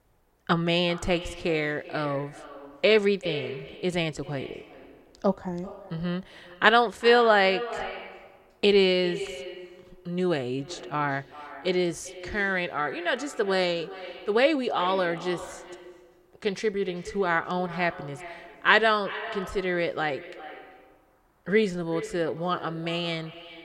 a man takes care of everything is antiquated. Okay. hmm I don't feel like it is new age or it is current or you know, just the way the way we all are just contributing to our own happiness. I don't consider it like reasonable to want a man